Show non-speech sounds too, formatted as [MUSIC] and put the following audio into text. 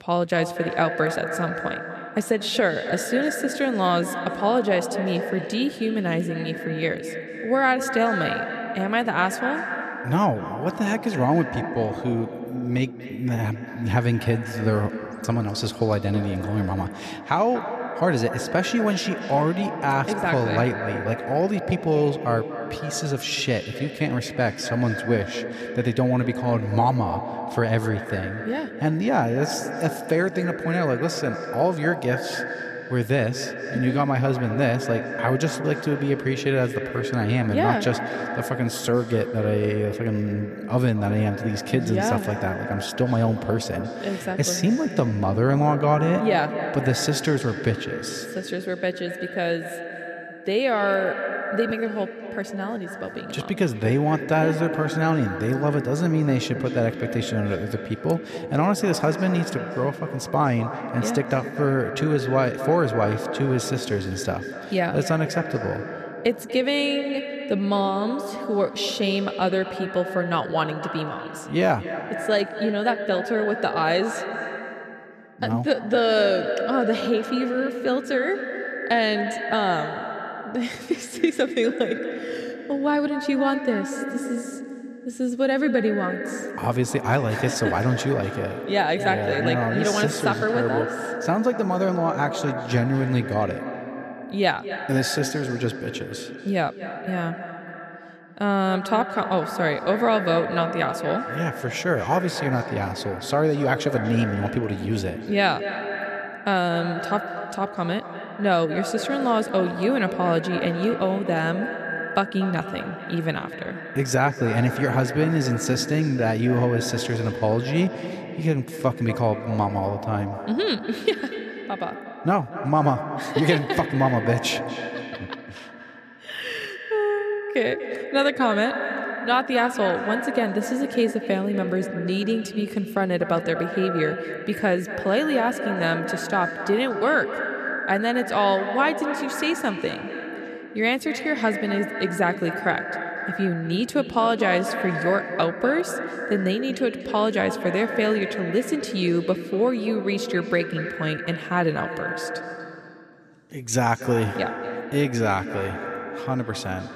for the outburst at some point. I said, Sure, as soon as sister in laws apologize to me for dehumanizing me for years, we're at a stalemate. Am I the asshole? No, what the heck is wrong with people who make having kids their someone else's whole identity and calling her mama? How hard is it, especially when she already asked exactly. politely? Like all these people are. Pieces of shit. If you can't respect someone's wish that they don't want to be called mama for everything. Yeah. And yeah, that's a fair thing to point out. Like, listen, all of your gifts were this, and mm-hmm. you got my husband this. Like, I would just like to be appreciated as the person I am and yeah. not just the fucking surrogate that I, the fucking oven that I am to these kids yeah. and stuff like that. Like, I'm still my own person. Exactly. It seemed like the mother in law got it. Yeah. But the sisters were bitches. Sisters were bitches because they are they make their whole personalities about being a just mom. because they want that yeah. as their personality and they love it doesn't mean they should put that expectation on other people and honestly this husband needs to grow a fucking spine and yeah. stick up for to his wife for his wife to his sisters and stuff yeah it's unacceptable it's giving the moms who are, shame other people for not wanting to be moms yeah it's like you know that filter with the eyes no. uh, the the uh the hay fever filter and um [LAUGHS] they say something like, "Well, why wouldn't you want this? This is this is what everybody wants." Obviously, I like it, so why don't you like it? [LAUGHS] yeah, exactly. Yeah, like no, you don't want to suffer with us. Sounds like the mother-in-law actually genuinely got it. Yeah. And the sisters were just bitches. Yeah. Yeah. Um. Top. Com- oh, sorry. Overall vote, not the asshole. Yeah, for sure. Obviously, you're not the asshole. Sorry that you actually have a name and you want people to use it. Yeah. Um. Top. Top comment. No, your sister in laws owe you an apology and you owe them fucking nothing even after. Exactly. And if your husband is insisting that you owe his sisters an apology, he can fucking be called mama all the time. Mm-hmm. Yeah. Papa. No, mama. You're getting [LAUGHS] fucking mama, bitch. [LAUGHS] okay. Another comment. Not the asshole. Once again, this is a case of family members needing to be confronted about their behavior because politely asking them to stop didn't work. And then it's all, why didn't you say something? Your answer to your husband is exactly correct. If you need to apologize for your outburst, then they need to apologize for their failure to listen to you before you reached your breaking point and had an outburst. Exactly. Yeah. Exactly. 100%.